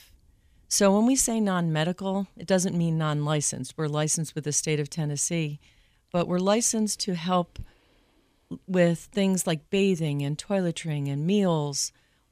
So when we say non medical, it doesn't mean non licensed. We're licensed with the state of Tennessee, but we're licensed to help with things like bathing and toiletry and meals,